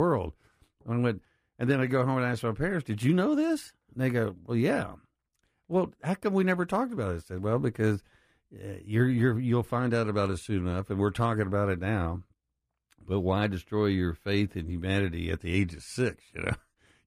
And then I go home and ask my parents, Did you know this? And they go, Well, yeah. Well, how come we never talked about it? Said, well, because you'll find out about it soon enough, and we're talking about it now. But why destroy your faith in humanity at the age of six? You know,